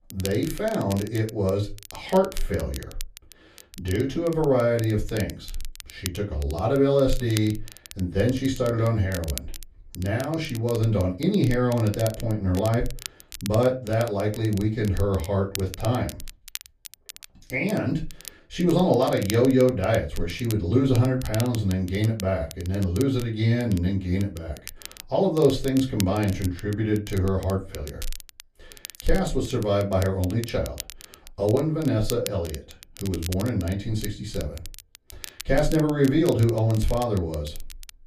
they found it was heart failure due to a variety of things she took a lot of lsd and then she started on heroin now she wasn't on any heroin at that point in her life but that likely weakened her heart with time. And she was on a lot of yo-yo diets where she would lose a 100 pounds and then gain it back, and then lose it again, and then gain it back. All of those things combined contributed to her heart failure. Cass was survived by her only child, Owen Vanessa Elliott, who was born in 1967. Cass never revealed who Owen's father was.